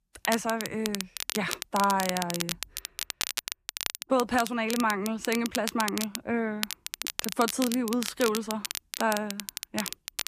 altså, øh, ja, der er øh, både personalemangel, sengepladsmangel. Øh, for tidlige udskrivelser, der...